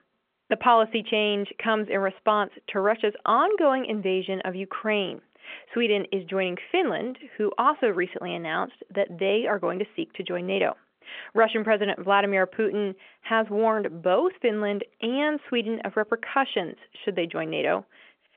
The policy change comes in response to Russia's ongoing invasion of Ukraine. Sweden is joining Finland, who also recently announced that they are going to seek to join NATO. Russian President Vladimir Putin has warned both Finland and Sweden of repercussions should they join NATO.